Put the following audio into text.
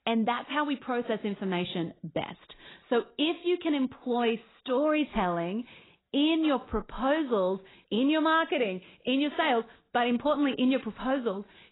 And that's how we process information best. So if you can employ storytelling, in your proposals, in your marketing, in your sales, but importantly in your proposals,